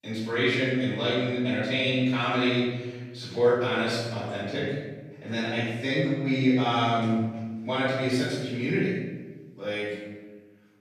inspiration, enlighten, entertain, comedy support honest authentic and then i think we um want it to be a sense of community like